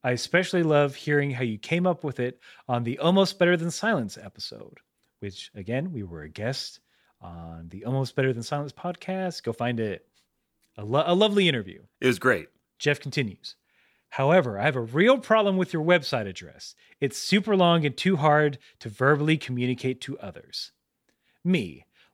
I especially love hearing how you came up with it on the Almost Better Than Silence episode, which, again, we were a guest on the Almost Better Than Silence podcast. Go find it. A, a, lo- a lovely interview. It was great. Jeff continues. However, I have a real problem with your website address. It's super long and too hard to verbally communicate to others. Me: